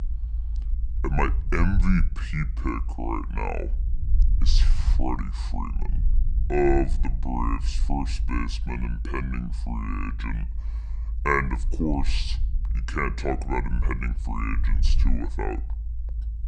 And my MVP pick right now is Freddie Freeman of the Braves, first baseman, impending free agent. And of course, you can't talk about impending free agents, too, without